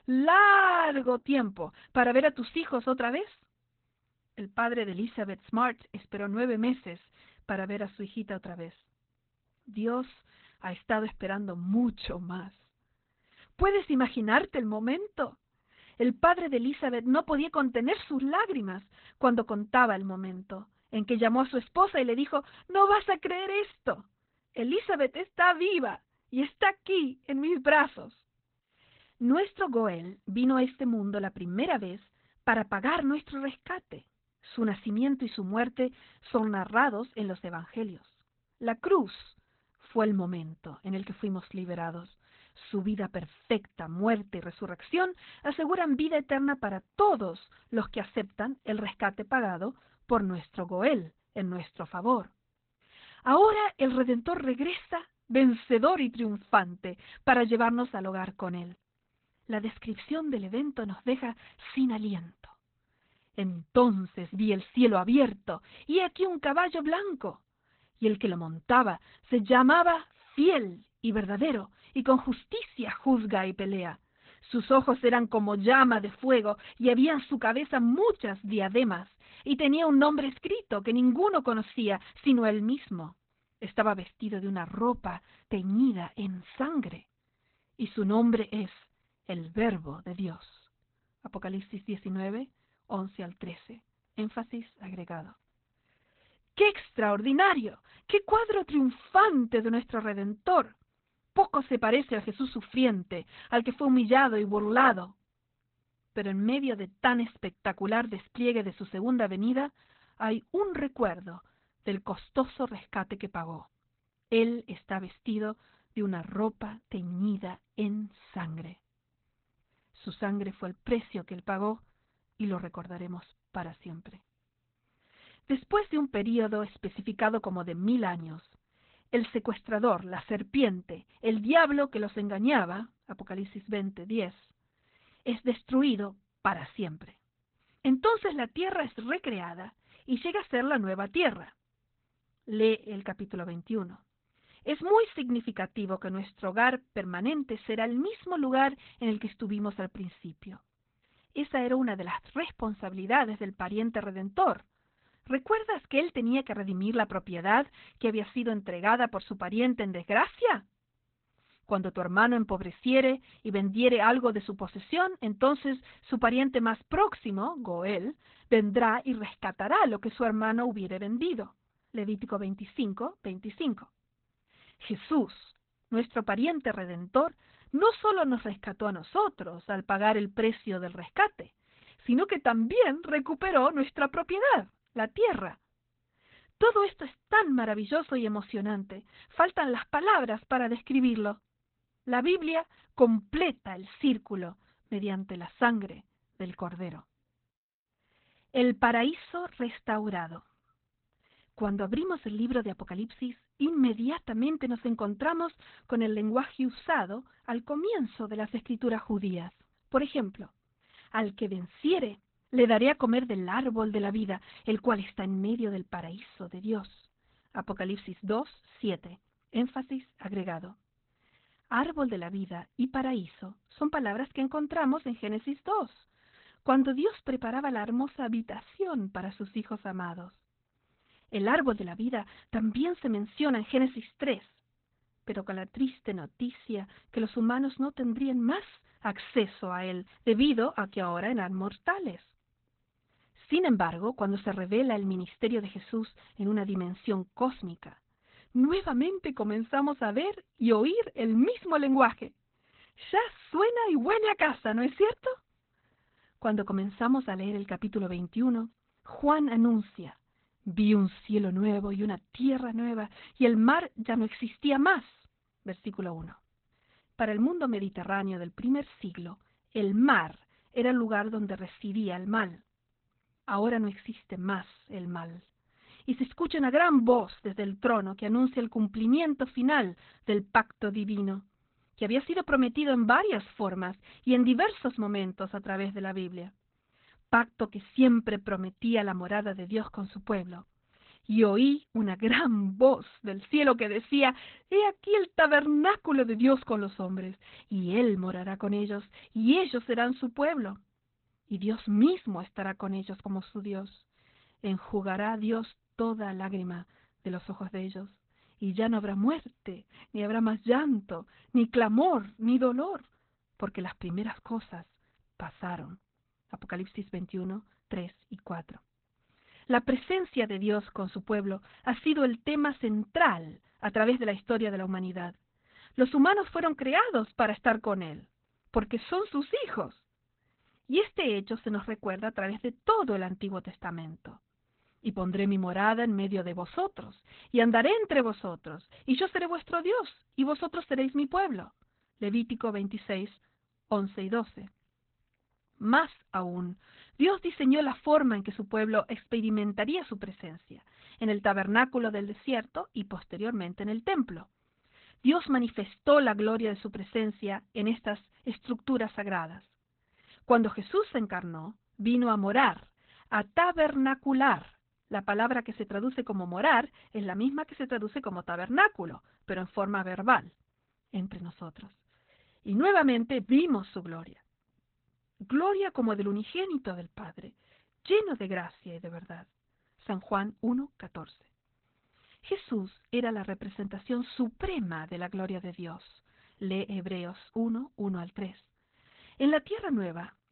largo tiempo para ver a tus hijos otra vez? El padre de Elizabeth Smart esperó nueve meses para ver a su hijita otra vez. Dios ha estado esperando mucho más. ¿Puedes imaginarte el momento? El padre de Elizabeth no podía contener sus lágrimas cuando contaba el momento en que llamó a su esposa y le dijo: No vas a creer esto. Elizabeth está viva y está aquí en mis brazos. Nuestro Goel vino a este mundo la primera vez para pagar nuestro rescate. Su nacimiento y su muerte son narrados en los Evangelios. La cruz. Fue el momento en el que fuimos liberados. Su vida perfecta, muerte y resurrección aseguran vida eterna para todos los que aceptan el rescate pagado por nuestro Goel en nuestro favor. Ahora el Redentor regresa vencedor y triunfante para llevarnos al hogar con Él. La descripción del evento nos deja sin aliento. Entonces vi el cielo abierto y aquí un caballo blanco y el que lo montaba se llamaba fiel y verdadero y con justicia juzga y pelea sus ojos eran como llama de fuego y había en su cabeza muchas diademas y tenía un nombre escrito que ninguno conocía sino él mismo estaba vestido de una ropa teñida en sangre y su nombre es el verbo de dios apocalipsis 19 11 al 13 énfasis agregado ¡Qué extraordinario! ¡Qué cuadro triunfante de nuestro Redentor! Poco se parece al Jesús sufriente, al que fue humillado y burlado. Pero en medio de tan espectacular despliegue de su segunda venida, hay un recuerdo del costoso rescate que pagó. Él está vestido de una ropa teñida en sangre. Su sangre fue el precio que él pagó y lo recordaremos para siempre. Después de un periodo especificado como de mil años, el secuestrador, la serpiente, el diablo que los engañaba, Apocalipsis 20:10, es destruido para siempre. Entonces la tierra es recreada y llega a ser la nueva tierra. Lee el capítulo 21. Es muy significativo que nuestro hogar permanente será el mismo lugar en el que estuvimos al principio. Esa era una de las responsabilidades del pariente redentor. ¿Recuerdas que él tenía que redimir la propiedad que había sido entregada por su pariente en desgracia? Cuando tu hermano empobreciere y vendiere algo de su posesión, entonces su pariente más próximo, Goel, vendrá y rescatará lo que su hermano hubiere vendido. Levítico 25:25. 25. Jesús, nuestro pariente redentor, no solo nos rescató a nosotros al pagar el precio del rescate, sino que también recuperó nuestra propiedad. La tierra. Todo esto es tan maravilloso y emocionante. Faltan las palabras para describirlo. La Biblia completa el círculo mediante la sangre del cordero. El paraíso restaurado. Cuando abrimos el libro de Apocalipsis, inmediatamente nos encontramos con el lenguaje usado al comienzo de las escrituras judías. Por ejemplo, al que venciere, le daré a comer del árbol de la vida, el cual está en medio del paraíso de Dios. Apocalipsis 2, 7. Énfasis agregado. Árbol de la vida y paraíso son palabras que encontramos en Génesis 2, cuando Dios preparaba la hermosa habitación para sus hijos amados. El árbol de la vida también se menciona en Génesis 3, pero con la triste noticia que los humanos no tendrían más acceso a él debido a que ahora eran mortales. Sin embargo, cuando se revela el ministerio de Jesús en una dimensión cósmica, nuevamente comenzamos a ver y oír el mismo lenguaje. Ya suena y huele a casa, ¿no es cierto? Cuando comenzamos a leer el capítulo 21, Juan anuncia, vi un cielo nuevo y una tierra nueva y el mar ya no existía más. Versículo 1. Para el mundo mediterráneo del primer siglo, el mar era el lugar donde residía el mal. Ahora no existe más el mal. Y se escucha una gran voz desde el trono que anuncia el cumplimiento final del pacto divino, que había sido prometido en varias formas y en diversos momentos a través de la Biblia. Pacto que siempre prometía la morada de Dios con su pueblo. Y oí una gran voz del cielo que decía, he aquí el tabernáculo de Dios con los hombres, y él morará con ellos, y ellos serán su pueblo. Y Dios mismo estará con ellos como su Dios. Enjugará a Dios toda lágrima de los ojos de ellos. Y ya no habrá muerte, ni habrá más llanto, ni clamor, ni dolor, porque las primeras cosas pasaron. Apocalipsis 21, 3 y 4. La presencia de Dios con su pueblo ha sido el tema central a través de la historia de la humanidad. Los humanos fueron creados para estar con Él, porque son sus hijos. Y este hecho se nos recuerda a través de todo el Antiguo Testamento. Y pondré mi morada en medio de vosotros, y andaré entre vosotros, y yo seré vuestro Dios, y vosotros seréis mi pueblo. Levítico 26, 11 y 12. Más aún, Dios diseñó la forma en que su pueblo experimentaría su presencia, en el tabernáculo del desierto y posteriormente en el templo. Dios manifestó la gloria de su presencia en estas estructuras sagradas. Cuando Jesús se encarnó, vino a morar, a tabernacular. La palabra que se traduce como morar es la misma que se traduce como tabernáculo, pero en forma verbal, entre nosotros. Y nuevamente vimos su gloria. Gloria como del unigénito del Padre, lleno de gracia y de verdad. San Juan 1.14 Jesús era la representación suprema de la gloria de Dios. Lee Hebreos 1, 1 al 3. En la tierra nueva,